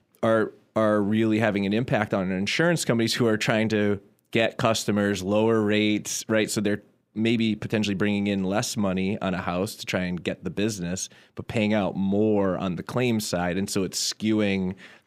are are really having an impact on insurance companies who are trying to get customers lower rates right so they're. Maybe potentially bringing in less money on a house to try and get the business, but paying out more on the claim side. And so it's skewing